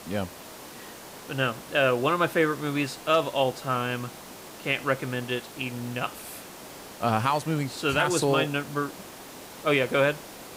yeah but no uh one of my favorite movies of all time can't recommend it enough. Uh, How's Moving So Castle. that was my number. Oh yeah, go ahead.